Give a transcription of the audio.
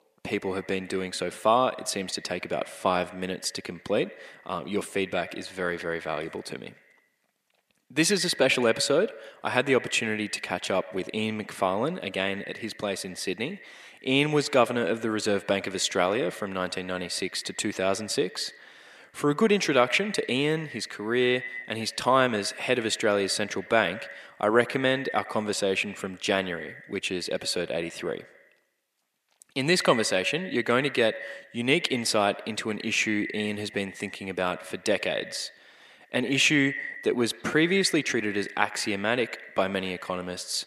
people have been doing so far, it seems to take about five minutes to complete. Uh, your feedback is very, very valuable to me. This is a special episode. I had the opportunity to catch up with Ian McFarlane again at his place in Sydney. Ian was Governor of the Reserve Bank of Australia from 1996 to 2006. For a good introduction to Ian, his career, and his time as head of Australia's central bank, I recommend our conversation from January, which is episode 83. In this conversation, you're going to get unique insight into an issue Ian has been thinking about for decades. An issue that was previously treated as axiomatic by many economists,